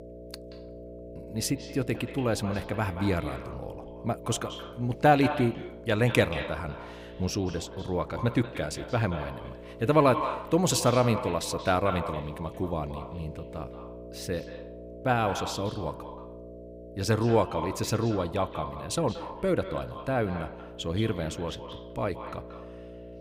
niin sitten jotenkin tulee semmoinen ehkä vähän vieraantunut olo. Mutta tämä liittyy jälleen kerran tähän mun suhdes ruokaan, että mä tykkään siitä vähemmän on enemmän. Ja tavallaan, että tuommoisessa ravintolassa, tämä ravintola, minkä mä kuvaan, niin, niin tota, se pääosassa on ruoka. Ja se ruoka oli itse asiassa ruoan jakaminen. Se on, pöydät on aina täynnä, se on hirveän suosittu paikka.